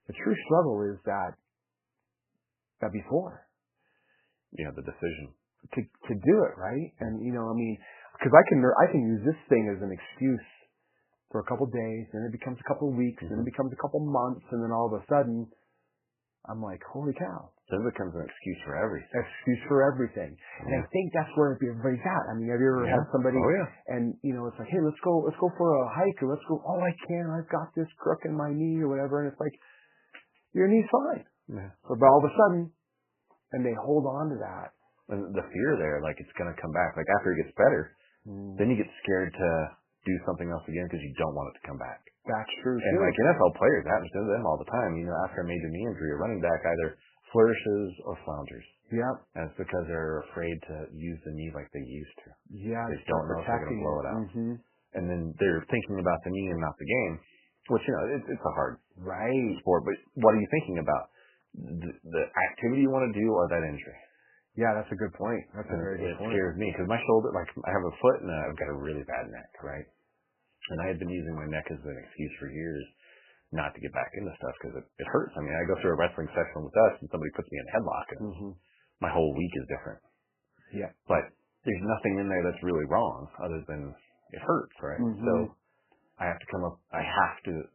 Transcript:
The true struggle is that that before, yeah, the decision to to do it, right? Yeah. And you know I mean. Because I can, I can use this thing as an excuse for a couple of days. Then it becomes a couple of weeks. Mm-hmm. Then it becomes a couple of months. And then all of a sudden, I'm like, "Holy cow!" Then it becomes an excuse for everything. Excuse for everything. Yeah. And I think that's where everybody's at. I mean, have you ever yeah. had somebody? Oh, yeah. And you know, it's like, "Hey, let's go. Let's go for a hike. Or let's go. Oh, I can't. I've got this crook in my knee or whatever." And it's like, "Your knee's fine." Yeah. But all of a sudden, and they hold on to that. And the fear there, like it's gonna come back. Like after it gets better. Mm. then you get scared to do something else again because you don't want it to come back that's true too. and like nfl players it happens to them all the time you know after a major knee injury a running back either flourishes or flounders yeah and it's because they're afraid to use the knee like they used to yeah so they, they don't know if they're going to blow it out mm-hmm. and then they're thinking about the knee and not the game which you know it's it's a hard right sport but what are you thinking about the, the activity you want to do or that injury yeah, that's a good point. That's a and very it, and good it point. It scares me because my shoulder, like I have a foot and I've got a really bad neck, right? And I had been using my neck as an excuse for years not to get back into stuff because it, it hurts. I mean, I go through a wrestling session with us and somebody puts me in a headlock and it's, mm-hmm. my whole week is different. Yeah. But there's nothing in there that's really wrong other than it hurts, right? Mm-hmm. So I have to come up, I have to